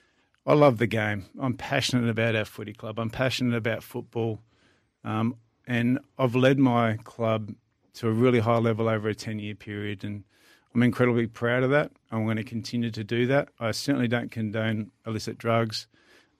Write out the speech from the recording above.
I love the game. I'm passionate about our footy club. I'm passionate about football, um, and I've led my club to a really high level over a 10 year period. And I'm incredibly proud of that. I'm going to continue to do that. I certainly don't condone illicit drugs.